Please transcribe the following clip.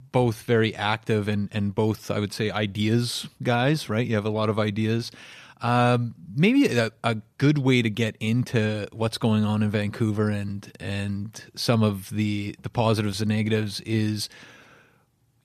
both very active and and both I would say ideas guys, right? You have a lot of ideas. Um, maybe a, a good way to get into what's going on in Vancouver and and some of the the positives and negatives is.